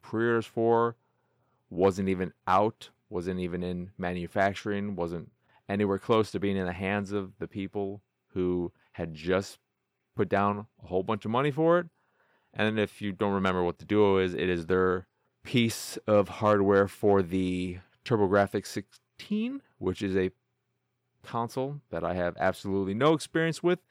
pre-orders for wasn't even out, wasn't even in manufacturing, wasn't. Anywhere close to being in the hands of the people who had just put down a whole bunch of money for it, and if you don't remember what the duo is, it is their piece of hardware for the TurboGrafx-16, which is a console that I have absolutely no experience with.